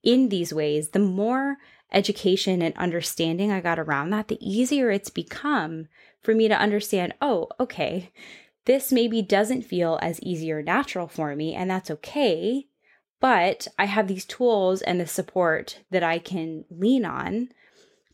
in these ways. The more education and understanding I got around that, the easier it's become for me to understand oh, okay, this maybe doesn't feel as easy or natural for me, and that's okay. But I have these tools and the support that I can lean on